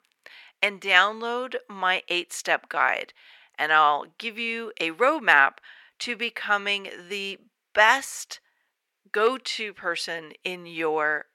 and download my eight step guide, and I'll give you a roadmap to becoming the best. Go to person in your